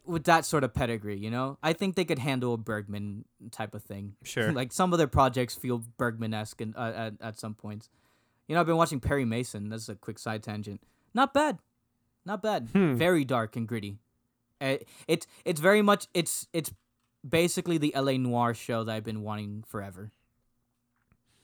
with that sort of pedigree, you know? I think they could handle a Bergman type of thing. Sure. like some of their projects feel Bergmanesque, esque uh, at, at some points. You know, I've been watching Perry Mason. That's a quick side tangent. Not bad. Not bad. Hmm. Very dark and gritty it's it, it's very much it's it's basically the la noir show that i've been wanting forever